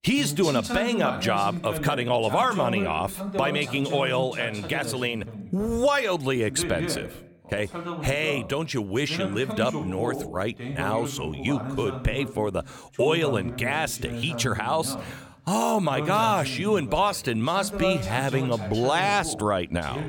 He's doing a bang up job of cutting all of our money off by making oil and gasoline wildly expensive. Okay. Hey, don't you wish you lived up north right now so you could pay for the oil and gas to heat your house? Oh my gosh, you in Boston must be having a blast right now.